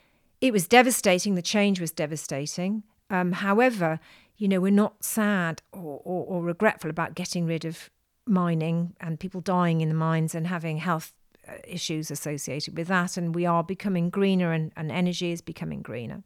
it was devastating, the change was devastating. Um, however, you know, we're not sad or, or, or regretful about getting rid of mining and people dying in the mines and having health issues associated with that. And we are becoming greener and, and energy is becoming greener.